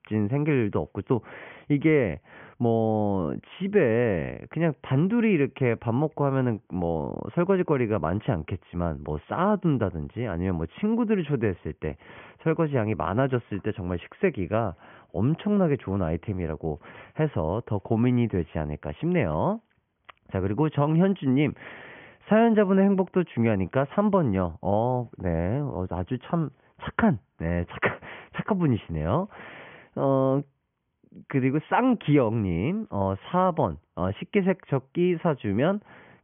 생길 일도 없고, 또, 이게, 뭐, 집에 그냥 단둘이 이렇게 밥 먹고 하면은 뭐, 설거지 거리가 많지 않겠지만, 뭐, 쌓아둔다든지, 아니면 뭐, 친구들을 초대했을 때, 설거지 양이 많아졌을 때, 정말 식세기가 엄청나게 좋은 아이템이라고 해서 더 고민이 되지 않을까 싶네요. 자, 그리고 정현주님. 사연자분의 행복도 중요하니까 3번요. 어, 네. 아주 참 착한. 네, 착한 착한 분이시네요. 어 그리고 쌍기영 님, 어 4번. 어 식기세척기 사주면